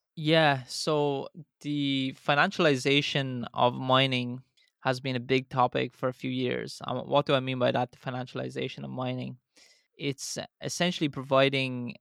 yeah so the financialization of mining has been a big topic for a few years um, what do i mean by that The financialization of mining it's essentially providing